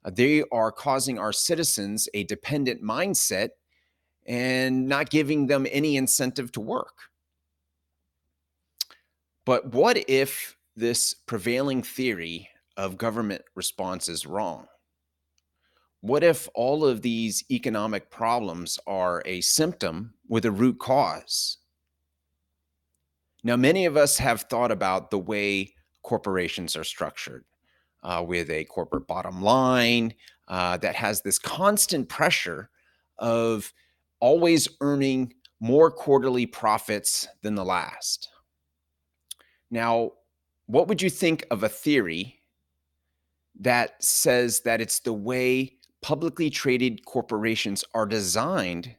they are causing our citizens a dependent mindset and not giving them any incentive to work. But what if this prevailing theory of government response is wrong? What if all of these economic problems are a symptom with a root cause? Now, many of us have thought about the way corporations are structured. Uh, with a corporate bottom line uh, that has this constant pressure of always earning more quarterly profits than the last. Now, what would you think of a theory that says that it's the way publicly traded corporations are designed